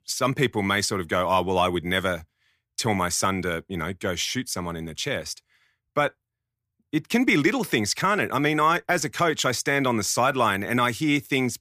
um, some people may sort of go, oh, well, I would never tell my son to, you know, go shoot someone in the chest, but it can be little things, can't it? I mean, I, as a coach, I stand on the sideline and I hear things